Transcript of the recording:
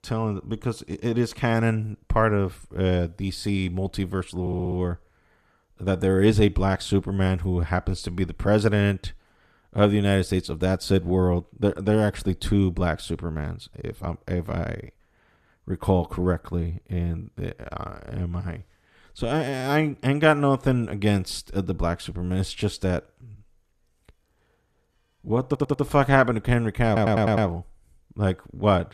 telling. Because it, it is canon, part of uh, DC multiverse lore, that there is a black Superman who happens to be the president of the United States of that said world. There, there are actually two black Supermans, if, I'm, if I. Recall correctly, and uh, am I? So I, I ain't got nothing against uh, the Black Superman. It's just that, what the fuck happened to Henry Cavill? Like what?